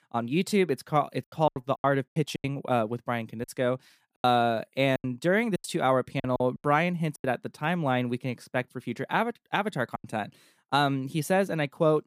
on youtube it's, ca- it's called the art of pitching uh, with brian kanitsko uh, and during this two-hour panel brian hinted at the timeline we can expect for future av- avatar content um, he says and i quote